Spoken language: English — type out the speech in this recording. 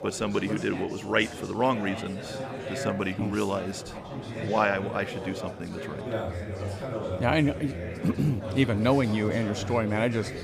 but somebody who did what was right for the wrong reasons to somebody who mm-hmm. realized why I, I should do something that's right. Yeah. And even knowing you and your story, man, I just,